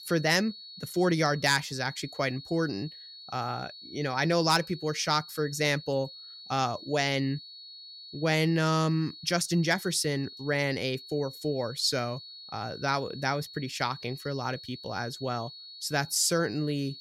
for them the 40 yard dash is actually quite important. Uh, you know, I know a lot of people were shocked, for example, uh, when when um, Justin Jefferson ran a 4-4. So uh, that w- that was pretty shocking for a lot of people as well. So that's certainly